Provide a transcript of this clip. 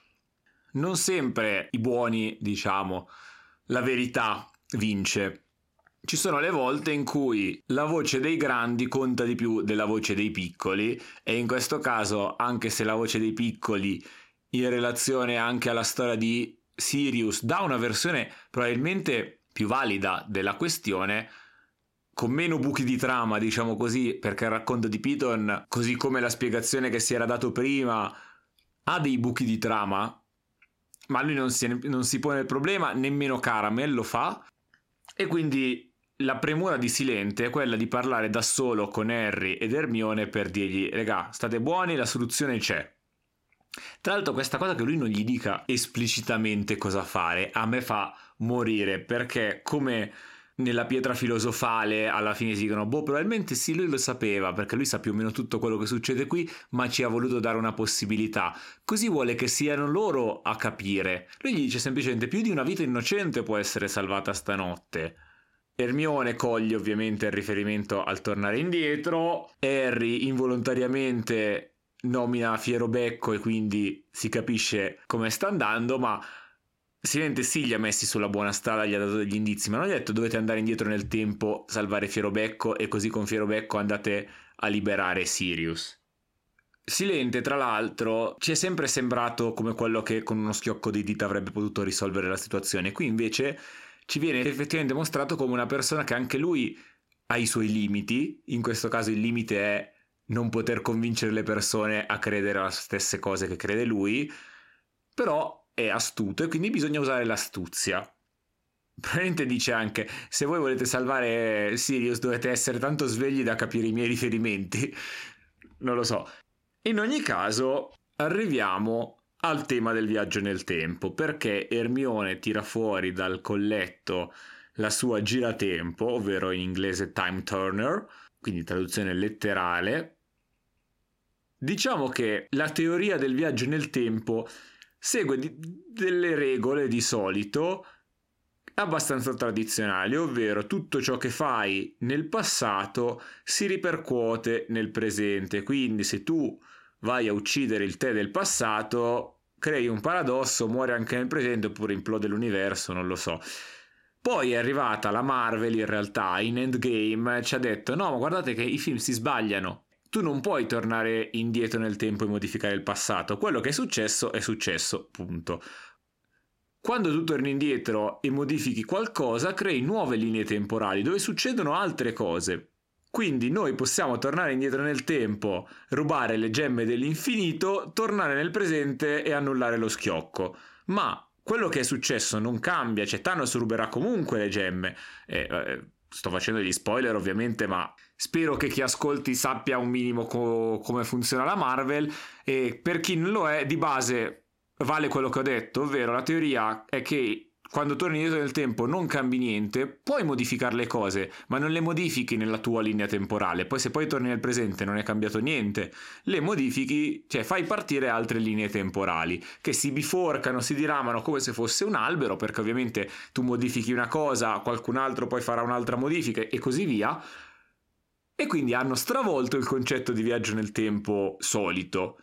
Non sempre i buoni, diciamo, la verità vince. Ci sono le volte in cui la voce dei grandi conta di più della voce dei piccoli, e in questo caso, anche se la voce dei piccoli, in relazione anche alla storia di Sirius, dà una versione probabilmente più valida della questione, con meno buchi di trama, diciamo così, perché il racconto di Piton, così come la spiegazione che si era dato prima, ha dei buchi di trama. Ma lui non si, non si pone il problema, nemmeno Caramel lo fa. E quindi la premura di Silente è quella di parlare da solo con Harry ed Ermione per dirgli, regà, state buoni, la soluzione c'è. Tra l'altro questa cosa che lui non gli dica esplicitamente cosa fare, a me fa morire, perché come... Nella pietra filosofale alla fine si dicono: Boh, probabilmente sì, lui lo sapeva perché lui sa più o meno tutto quello che succede qui, ma ci ha voluto dare una possibilità. Così vuole che siano loro a capire. Lui gli dice semplicemente: Più di una vita innocente può essere salvata stanotte. Ermione coglie ovviamente il riferimento al tornare indietro. Harry involontariamente nomina Fiero Becco e quindi si capisce come sta andando, ma. Silente sì gli ha messi sulla buona strada, gli ha dato degli indizi, ma non gli ha detto dovete andare indietro nel tempo salvare Fierobecco e così con Fierobecco andate a liberare Sirius. Silente, tra l'altro, ci è sempre sembrato come quello che con uno schiocco di dita avrebbe potuto risolvere la situazione. Qui invece ci viene effettivamente mostrato come una persona che anche lui ha i suoi limiti. In questo caso il limite è non poter convincere le persone a credere alle stesse cose che crede lui. Però è astuto e quindi bisogna usare l'astuzia. Probabilmente dice anche se voi volete salvare Sirius dovete essere tanto svegli da capire i miei riferimenti. Non lo so. In ogni caso, arriviamo al tema del viaggio nel tempo, perché Ermione tira fuori dal colletto la sua giratempo, ovvero in inglese time turner, quindi traduzione letterale. Diciamo che la teoria del viaggio nel tempo... Segue delle regole di solito, abbastanza tradizionali, ovvero tutto ciò che fai nel passato si ripercuote nel presente. Quindi se tu vai a uccidere il te del passato, crei un paradosso, muori anche nel presente oppure implode l'universo, non lo so. Poi è arrivata la Marvel in realtà, in Endgame, ci ha detto: no, ma guardate che i film si sbagliano. Tu non puoi tornare indietro nel tempo e modificare il passato. Quello che è successo è successo, punto. Quando tu torni indietro e modifichi qualcosa, crei nuove linee temporali dove succedono altre cose. Quindi noi possiamo tornare indietro nel tempo, rubare le gemme dell'infinito, tornare nel presente e annullare lo schiocco. Ma quello che è successo non cambia, cioè Thanos ruberà comunque le gemme. Eh, eh, sto facendo degli spoiler ovviamente, ma... Spero che chi ascolti sappia un minimo co- come funziona la Marvel, e per chi non lo è, di base vale quello che ho detto, ovvero la teoria è che quando torni dietro nel tempo non cambi niente, puoi modificare le cose, ma non le modifichi nella tua linea temporale. Poi, se poi torni nel presente non è cambiato niente, le modifichi, cioè fai partire altre linee temporali che si biforcano, si diramano come se fosse un albero, perché ovviamente tu modifichi una cosa, qualcun altro poi farà un'altra modifica e così via e quindi hanno stravolto il concetto di viaggio nel tempo solito.